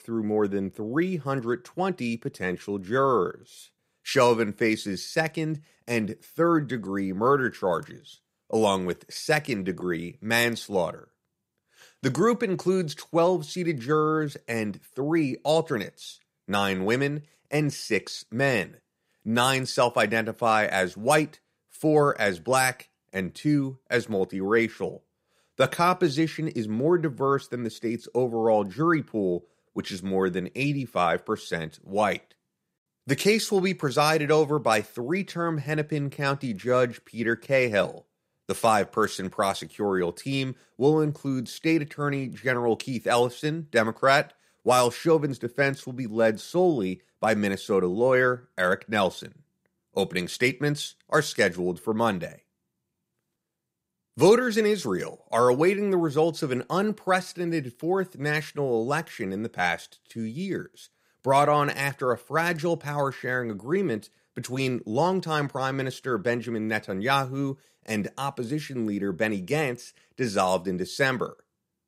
through more than 320 potential jurors. Chauvin faces second and third degree murder charges, along with second degree manslaughter. The group includes 12 seated jurors and three alternates, nine women. And six men, nine self-identify as white, four as black, and two as multiracial. The composition is more diverse than the state's overall jury pool, which is more than 85 percent white. The case will be presided over by three-term Hennepin County Judge Peter Cahill. The five-person prosecutorial team will include State Attorney General Keith Ellison, Democrat. While Chauvin's defense will be led solely by Minnesota lawyer Eric Nelson. Opening statements are scheduled for Monday. Voters in Israel are awaiting the results of an unprecedented fourth national election in the past two years, brought on after a fragile power sharing agreement between longtime Prime Minister Benjamin Netanyahu and opposition leader Benny Gantz dissolved in December.